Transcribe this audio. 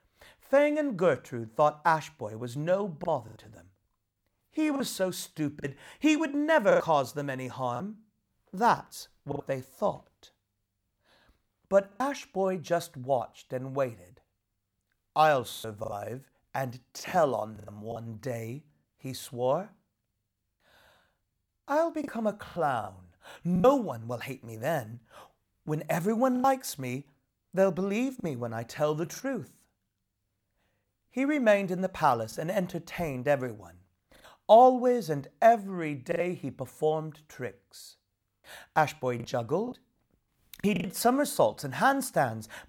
Feng and Gertrude thought Ashboy was no bother to them. He was so stupid he would never cause them any harm. That's what they thought. But Ashboy just watched and waited. I'll survive and tell on them one day, he swore. I'll become a clown. No one will hate me then. When everyone likes me, they'll believe me when I tell the truth. He remained in the palace and entertained everyone. Always and every day he performed tricks. Ashboy juggled. He did somersaults and handstands,